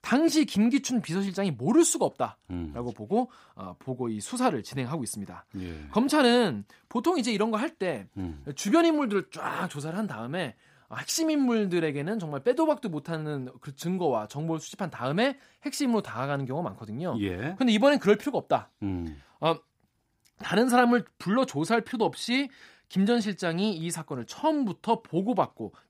당시 김기춘 비서실장이 모를 수가 없다라고 음. 보고 어, 보고 이 수사를 진행하고 있습니다. 예. 검찰은 보통 이제 이런 거할때 주변 인물들을 쫙 조사를 한 다음에 핵심 인물들에게는 정말 빼도박도 못하는 그 증거와 정보를 수집한 다음에 핵심으로 다가가는 경우가 많거든요. 예. 근데 이번엔 그럴 필요가 없다. 음. 어, 다른 사람을 불러 조사할 필요도 없이 김전 실장이 이 사건을 처음부터 보고받고